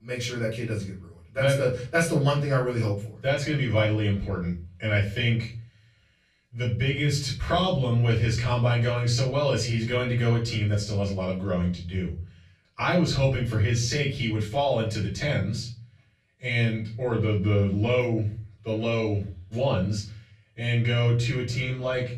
make sure that kid doesn't get ruined. That's then, the that's the one thing I really hope for. That's going to be vitally important, and I think. The biggest problem with his combine going so well is he's going to go a team that still has a lot of growing to do. I was hoping for his sake he would fall into the tens and or the the low the low ones and go to a team like,